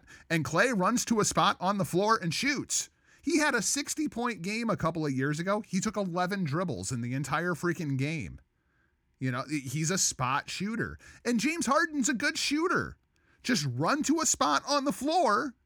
and Clay runs to a spot on the floor and shoots. He had a 60 point game a couple of years ago. He took 11 dribbles in the entire freaking game. You know he's a spot shooter, and James Harden's a good shooter. Just run to a spot on the floor,